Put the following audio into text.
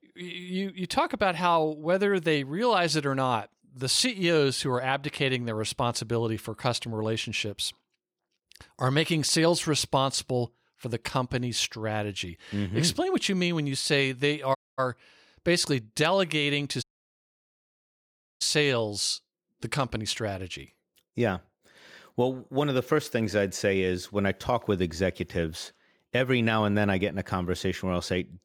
you, you talk about how whether they realize it or not the ceos who are abdicating their responsibility for customer relationships are making sales responsible for the company's strategy mm-hmm. explain what you mean when you say they are basically delegating to sales the company strategy yeah well one of the first things i'd say is when i talk with executives Every now and then I get in a conversation where I'll say,